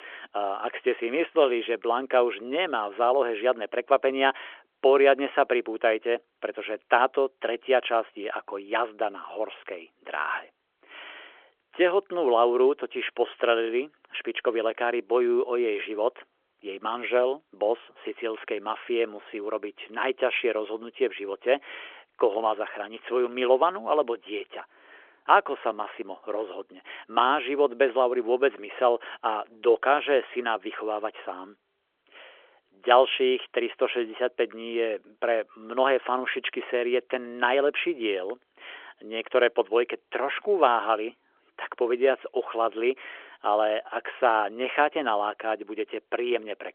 A ak ste si mysleli, že Blanka už nemá v zálohe žiadne prekvapenia, poriadne sa pripútajte, pretože táto tretia časť je ako jazda na horskej dráhe. Tehotnú Lauru totiž postrelili, špičkoví lekári bojujú o jej život. Jej manžel, bos sicílskej mafie, musí urobiť najťažšie rozhodnutie v živote, koho má zachrániť, svoju milovanú alebo dieťa. Ako sa Masimo rozhodne? Má život bez Laury vôbec mysel a dokáže syna vychovávať sám? Ďalších 365 dní je pre mnohé fanúšičky série ten najlepší diel. Niektoré po dvojke trošku váhali tak povediac ochladli, ale ak sa necháte nalákať, budete príjemne